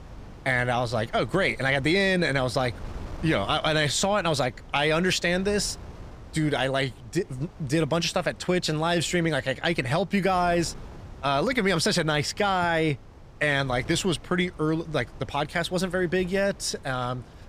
And I was like, oh, great. And I got the in and I was like, you know, I, and I saw it and I was like, I understand this dude i like did, did a bunch of stuff at twitch and live streaming like i, I can help you guys uh, look at me i'm such a nice guy and like this was pretty early like the podcast wasn't very big yet um